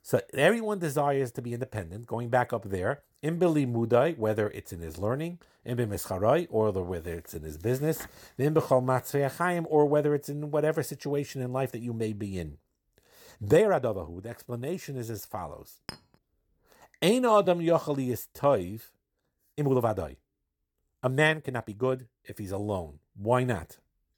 So everyone desires to be independent, going back up there, whether it's in his learning, or whether it's in his business, or whether it's in whatever situation in life that you may be in. There, Adovahu, the explanation is as follows. adam a man cannot be good if he's alone. Why not?